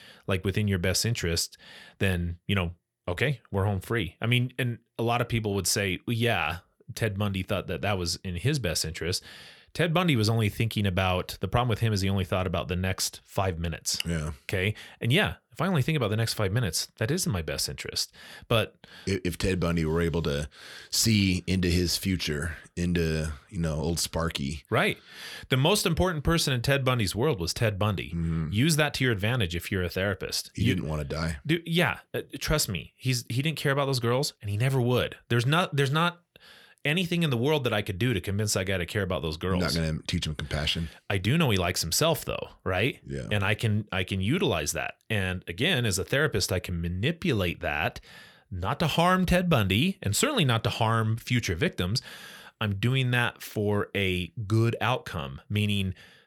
like within your best interest, then, you know, okay, we're home free. I mean, and a lot of people would say, well, yeah, Ted Bundy thought that that was in his best interest. Ted Bundy was only thinking about the problem with him is he only thought about the next five minutes. Yeah. Okay. And yeah. Only think about the next five minutes that is in my best interest, but if, if Ted Bundy were able to see into his future, into you know, old Sparky, right? The most important person in Ted Bundy's world was Ted Bundy. Mm. Use that to your advantage if you're a therapist. He you, didn't want to die, dude, yeah. Trust me, he's he didn't care about those girls and he never would. There's not, there's not. Anything in the world that I could do to convince that guy to care about those girls. Not going to teach him compassion. I do know he likes himself, though, right? Yeah. And I can I can utilize that. And again, as a therapist, I can manipulate that, not to harm Ted Bundy, and certainly not to harm future victims. I'm doing that for a good outcome, meaning.